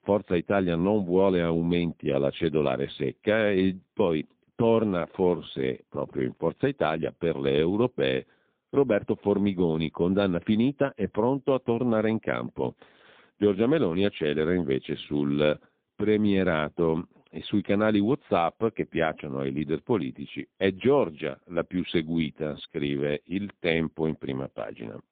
Forza Italia non vuole aumenti alla cedolare secca e poi torna forse proprio in Forza Italia per le europee Roberto Formigoni, condanna finita e pronto a tornare in campo. Giorgia Meloni accelera invece sul premierato e sui canali Whatsapp che piacciono ai leader politici, è Giorgia la più seguita, scrive Il Tempo in prima pagina.